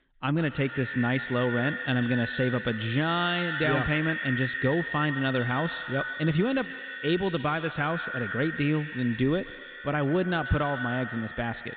i'm going to take this nice low rent and i'm going to save up a giant down yeah. payment and just go find another house yep and if you end up able to buy this house at a great deal then do it but i would not put all of my eggs in this basket